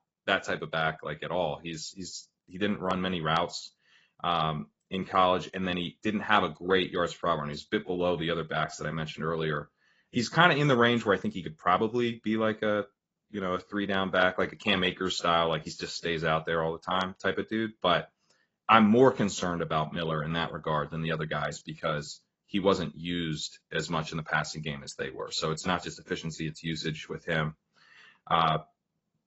that type of back like at all. He's, he's, he didn't run many routes um in college and then he didn't have a great yards per hour, and He's a bit below the other backs that I mentioned earlier. He's kind of in the range where I think he could probably be like a, you know, a three down back, like a Cam Akers style, like he just stays out there all the time type of dude. But I'm more concerned about Miller in that regard than the other guys because. He wasn't used as much in the passing game as they were, so it's not just efficiency; it's usage with him. Uh,